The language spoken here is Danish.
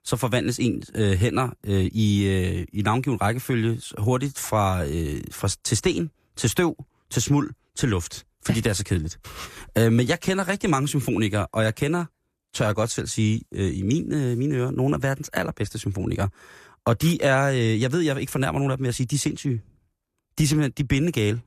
så forvandles en øh, hænder øh, i, øh, i navngivet rækkefølge hurtigt fra, øh, fra til sten, til støv, til smuld, til luft. Fordi det er så kedeligt. Øh, men jeg kender rigtig mange symfonikere, og jeg kender, tør jeg godt selv sige øh, i mine, øh, mine ører, nogle af verdens allerbedste symfonikere. Og de er, øh, jeg ved, jeg vil ikke for mig nogen af dem, at sige, de er sindssyge. De er simpelthen, de er gale.